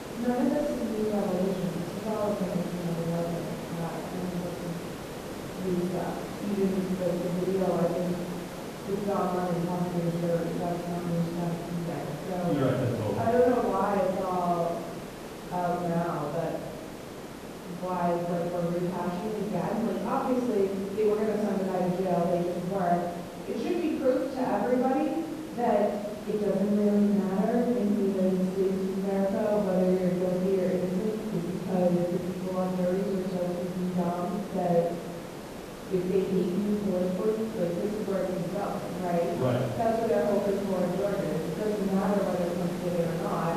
none of this is new revelations. This is all information that was out during the trial. None of this is new stuff, even like the video I think with Don Lemon talking to the jury. that's not new stuff either, so you're right that's all I don't know why it's all out now that why like we're rehashing it again, like obviously they were gonna send the guy to jail. they just were it should be proof to everybody that. It doesn't really matter in the United States of America whether you're guilty or innocent it, because the people on juries are so freaking dumb that if they hate you politically, like this is where this is going, right? Right. That's what they're hoping for in Georgia is it doesn't matter whether Trump did it or not.